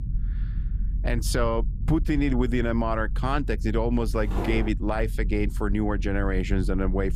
And so putting it within a modern context, it almost like gave it life again for newer generations and a way